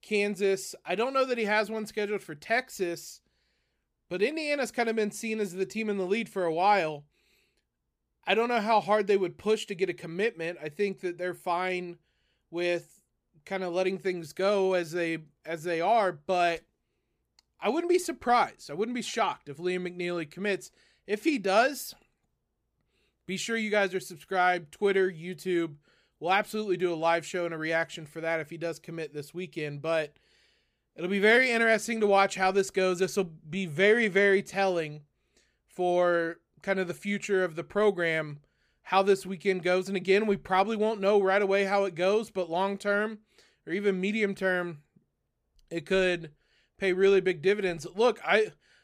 Kansas. I don't know that he has one scheduled for Texas, but Indiana's kind of been seen as the team in the lead for a while. I don't know how hard they would push to get a commitment. I think that they're fine with kind of letting things go as they as they are, but I wouldn't be surprised. I wouldn't be shocked if Liam McNeely commits. If he does. Be sure you guys are subscribed Twitter, YouTube. We'll absolutely do a live show and a reaction for that if he does commit this weekend, but it'll be very interesting to watch how this goes. This will be very very telling for kind of the future of the program. How this weekend goes and again, we probably won't know right away how it goes, but long term or even medium term it could pay really big dividends. Look,